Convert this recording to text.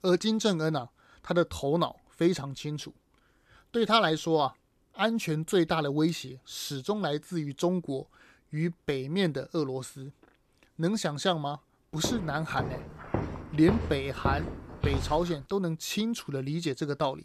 而金正恩啊，他的头脑非常清楚，对他来说啊，安全最大的威胁始终来自于中国与北面的俄罗斯。能想象吗？不是南韩哎，连北韩、北朝鲜都能清楚的理解这个道理